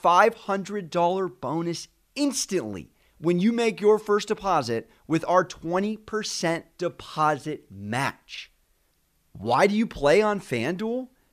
$500 bonus instantly. When you make your first deposit with our 20% deposit match, why do you play on FanDuel?